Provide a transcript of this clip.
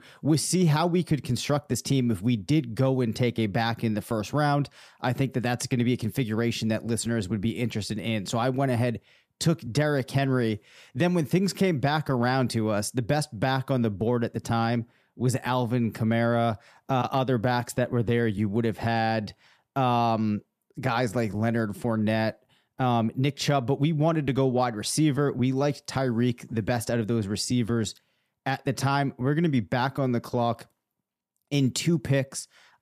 was see how we could construct this team if we did go and take a back in the first round. I think that that's going to be a configuration that listeners would be interested in. So I went ahead. Took Derrick Henry. Then, when things came back around to us, the best back on the board at the time was Alvin Kamara. Uh, other backs that were there, you would have had um, guys like Leonard Fournette, um, Nick Chubb. But we wanted to go wide receiver. We liked Tyreek the best out of those receivers at the time. We're going to be back on the clock in two picks.